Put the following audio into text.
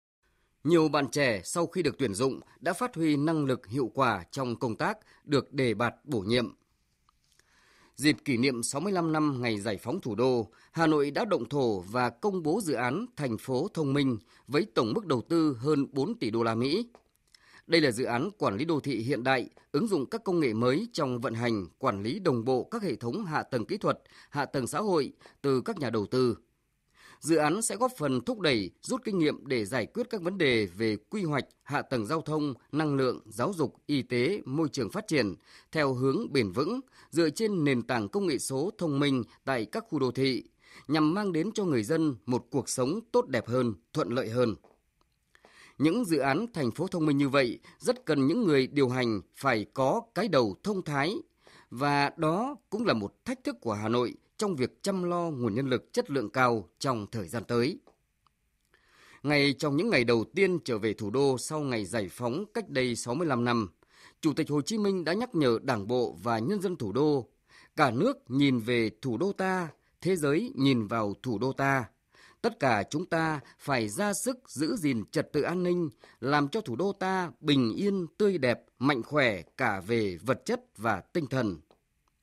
Nhiều bạn trẻ sau khi được tuyển dụng đã phát huy năng lực hiệu quả trong công tác được đề bạt bổ nhiệm. Dịp kỷ niệm 65 năm ngày giải phóng thủ đô, Hà Nội đã động thổ và công bố dự án thành phố thông minh với tổng mức đầu tư hơn 4 tỷ đô la Mỹ đây là dự án quản lý đô thị hiện đại ứng dụng các công nghệ mới trong vận hành quản lý đồng bộ các hệ thống hạ tầng kỹ thuật hạ tầng xã hội từ các nhà đầu tư dự án sẽ góp phần thúc đẩy rút kinh nghiệm để giải quyết các vấn đề về quy hoạch hạ tầng giao thông năng lượng giáo dục y tế môi trường phát triển theo hướng bền vững dựa trên nền tảng công nghệ số thông minh tại các khu đô thị nhằm mang đến cho người dân một cuộc sống tốt đẹp hơn thuận lợi hơn những dự án thành phố thông minh như vậy rất cần những người điều hành phải có cái đầu thông thái và đó cũng là một thách thức của Hà Nội trong việc chăm lo nguồn nhân lực chất lượng cao trong thời gian tới. Ngày trong những ngày đầu tiên trở về thủ đô sau ngày giải phóng cách đây 65 năm, Chủ tịch Hồ Chí Minh đã nhắc nhở Đảng bộ và nhân dân thủ đô, cả nước nhìn về thủ đô ta, thế giới nhìn vào thủ đô ta. Tất cả chúng ta phải ra sức giữ gìn trật tự an ninh, làm cho thủ đô ta bình yên, tươi đẹp, mạnh khỏe cả về vật chất và tinh thần.